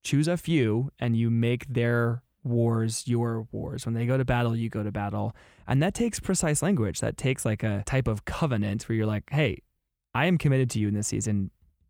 choose a few and you make their wars your wars when they go to battle you go to battle and that takes precise language that takes like a type of covenant where you're like hey i am committed to you in this season